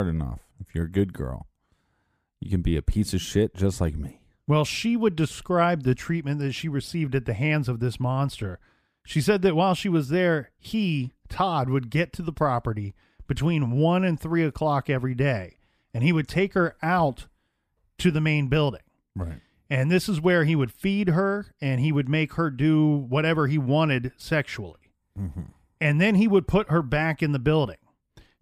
enough if you're a good girl you can be a piece of shit just like me. Well she would describe the treatment that she received at the hands of this monster. She said that while she was there, he, Todd, would get to the property between one and three o'clock every day, and he would take her out to the main building. Right. And this is where he would feed her and he would make her do whatever he wanted sexually. Mm-hmm. And then he would put her back in the building.